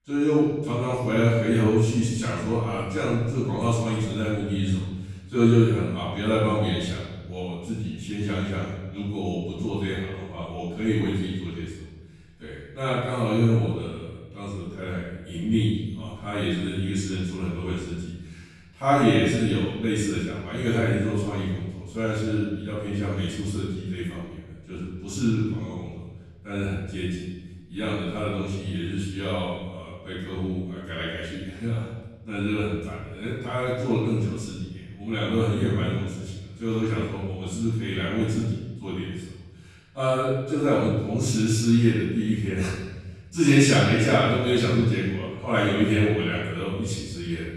就又常常回来回头去想说啊，这样这个广告创意存在目的是什么？最后就想啊，不要再帮别人想了，我自己先想一想，如果我不做这一行的话，我可以为自己做些什么？对，那刚好因为我的当时的太太盈利啊，她也是一个私人，出了很多本诗集。他也是有类似的想法，因为他也是做创意工作，虽然是比较偏向美术设计这一方面的，就是不是广告工作，但是很接近一样的。他的东西也是需要呃被客户啊、呃、改来改去，呵呵那就是很烦的、欸。他做了更久十几年，我们两个都很厌烦这种事情了。最后都想说，我们是不是可以来为自己做点什么？呃，就在我们同时失业的第一天，之前想了一下了，都没有想出结果。后来有一天，我们两个都一起失业了